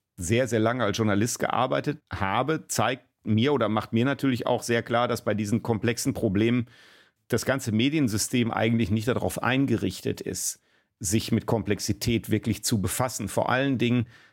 sehr, sehr lange als Journalist gearbeitet habe, zeigt mir oder macht mir natürlich auch sehr klar, dass bei diesen komplexen Problemen das ganze Mediensystem eigentlich nicht darauf eingerichtet ist, sich mit Komplexität wirklich zu befassen. Vor allen Dingen,